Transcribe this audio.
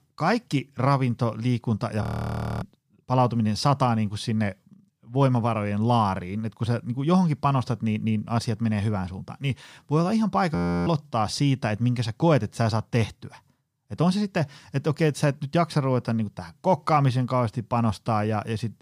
kaikki ravinto, ja palautuminen, palautuminen sataa niin kuin sinne voimavarojen laariin, että kun sä niin kuin johonkin panostat, niin, niin, asiat menee hyvään suuntaan, niin voi olla ihan paikallaan aloittaa siitä, että minkä sä koet, että sä saat tehtyä. Et on se sitten, että okei, että sä et nyt jaksa ruveta niin kuin tähän kokkaamisen kauheasti panostaa ja, ja